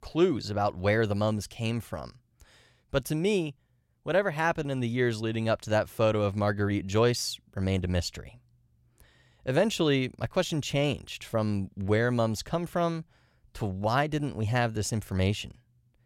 clues about where the mums came from. But to me, whatever happened in the years leading up to that photo of Marguerite Joyce remained a mystery. Eventually, my question changed from where mums come from to why didn't we have this information?